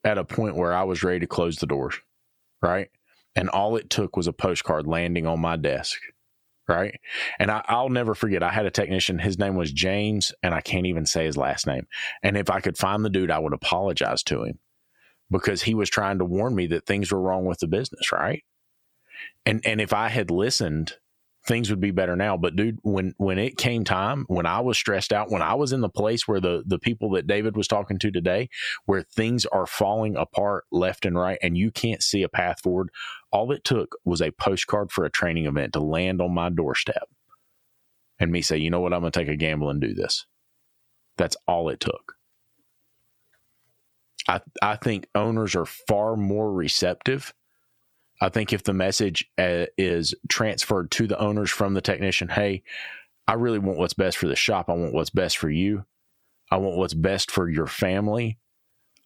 at a point where I was ready to close the doors, right? And all it took was a postcard landing on my desk, right? And I, I'll never forget. I had a technician. His name was James, and I can't even say his last name. And if I could find the dude, I would apologize to him because he was trying to warn me that things were wrong with the business, right? And and if I had listened things would be better now but dude when when it came time when I was stressed out when I was in the place where the the people that David was talking to today where things are falling apart left and right and you can't see a path forward all it took was a postcard for a training event to land on my doorstep and me say you know what I'm going to take a gamble and do this that's all it took i i think owners are far more receptive i think if the message uh, is transferred to the owners from the technician hey i really want what's best for the shop i want what's best for you i want what's best for your family